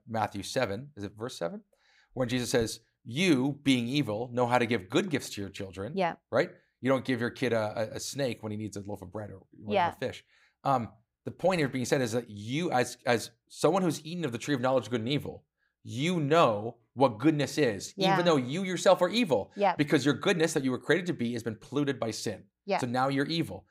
Matthew seven is it verse seven? When Jesus says, You being evil know how to give good gifts to your children, yeah. right? You don't give your kid a, a snake when he needs a loaf of bread or a yeah. fish. Um, the point here being said is that you, as, as someone who's eaten of the tree of knowledge, of good and evil, you know what goodness is, yeah. even though you yourself are evil. Yeah. Because your goodness that you were created to be has been polluted by sin. Yeah. So now you're evil.